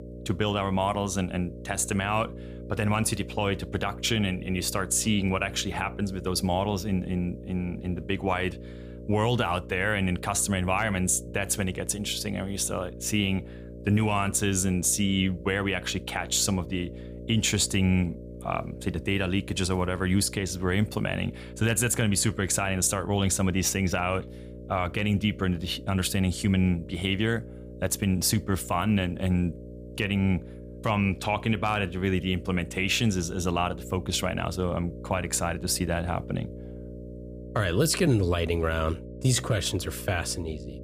to build our models and, and test them out. But then, once you deploy it to production and, and you start seeing what actually happens with those models in, in, in, in the big wide world out there and in customer environments, that's when it gets interesting. I and mean, we start seeing the nuances and see where we actually catch some of the interesting, um, say, the data leakages or whatever use cases we're implementing. So that's, that's going to be super exciting to start rolling some of these things out. Uh, getting deeper into the understanding human behavior that's been super fun and, and getting from talking about it to really the implementations is, is a lot of the focus right now so i'm quite excited to see that happening all right let's get into the lightning round these questions are fast and easy